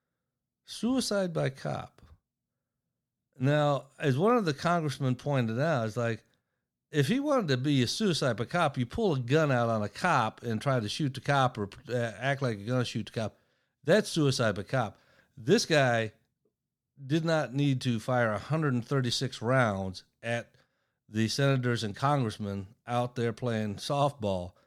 Suicide by cop. Now, as one of the congressmen pointed out, it's like. If he wanted to be a suicide by cop, you pull a gun out on a cop and try to shoot the cop, or act like a are going to shoot the cop. That's suicide by cop. This guy did not need to fire 136 rounds at the senators and congressmen out there playing softball